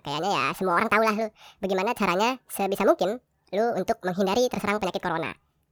Kayaknya ya semua orang tau lah lu Bagaimana caranya sebisa mungkin lu untuk menghindari terserang penyakit corona